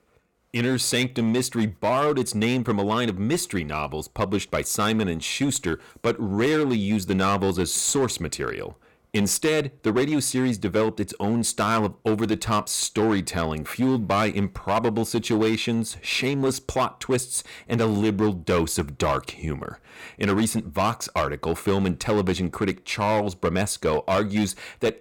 Inner Sanctum Mystery borrowed its name from a line of mystery novels published by Simon and Schuster but rarely used the novels as source material Instead, the radio series developed its own style of over the top storytelling fueled by improbable situations, shameless plot twists, and a liberal dose of dark humor. In a recent Vox article, film and television critic Charles Bramesco argues that